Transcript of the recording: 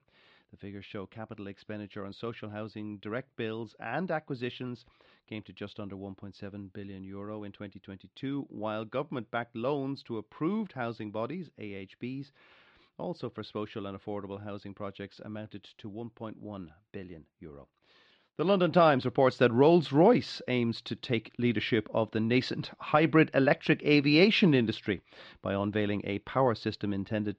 The figures show capital expenditure on social housing, direct bills, and acquisitions came to just under 1.7 billion euro in 2022, while government backed loans to approved housing bodies, AHBs, also for social and affordable housing projects amounted to 1.1 billion euro. the london times reports that rolls royce aims to take leadership of the nascent hybrid electric aviation industry by unveiling a power system intended